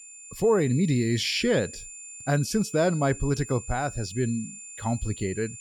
foreign media is shit and since then my political path has been complicated